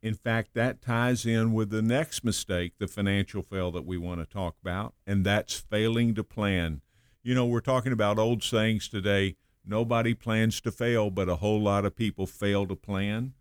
In fact, that ties in with the next mistake, the financial fail that we want to talk about, and that's failing to plan. You know, we're talking about old sayings today nobody plans to fail, but a whole lot of people fail to plan.